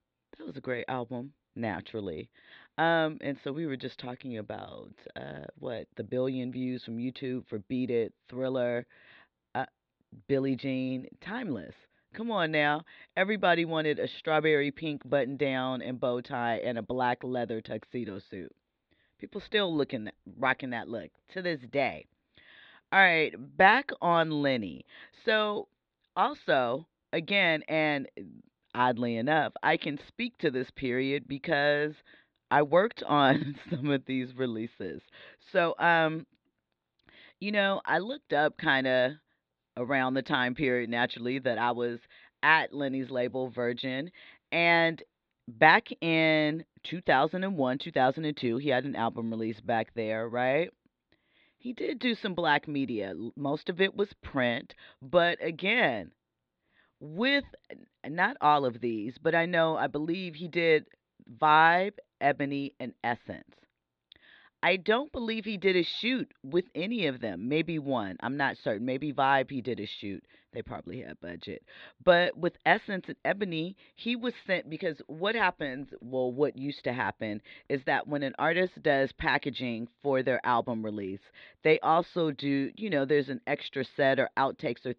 that was a great album, naturally. Um and so we were just talking about uh what the billion views from YouTube for Beat It, Thriller, uh, Billie Jean, Timeless. Come on now, everybody wanted a strawberry pink button-down and bow tie and a black leather tuxedo suit. People still looking rocking that look to this day. All right, back on Lenny. So, also again and oddly enough i can speak to this period because i worked on some of these releases so um you know i looked up kind of around the time period naturally that i was at lenny's label virgin and back in 2001 2002 he had an album release back there right he did do some black media most of it was print but again with not all of these, but I know, I believe he did Vibe, Ebony, and Essence. I don't believe he did a shoot with any of them. Maybe one. I'm not certain. Maybe Vibe, he did a shoot. They probably had budget. But with Essence and Ebony, he was sent because what happens, well, what used to happen, is that when an artist does packaging for their album release, they also do, you know, there's an extra set or outtakes or